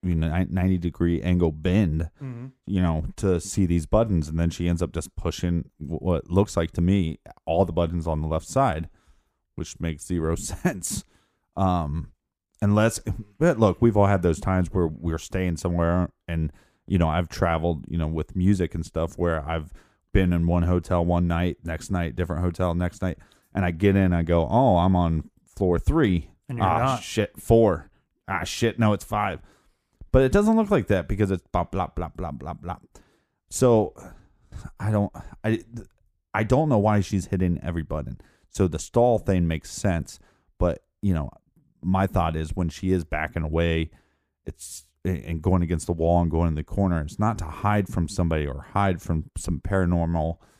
You ninety degree angle bend. Mm-hmm. You know, to see these buttons, and then she ends up just pushing what looks like to me all the buttons on the left side, which makes zero sense, um, unless. But look, we've all had those times where we're staying somewhere, and you know, I've traveled, you know, with music and stuff, where I've been in one hotel one night, next night different hotel, next night, and I get in, I go, oh, I am on floor three. And you're ah, not. shit, four. Ah, shit, no, it's five. But it doesn't look like that because it's blah blah blah blah blah blah. So I don't I I don't know why she's hitting every button. So the stall thing makes sense, but you know my thought is when she is backing away, it's and going against the wall and going in the corner. It's not to hide from somebody or hide from some paranormal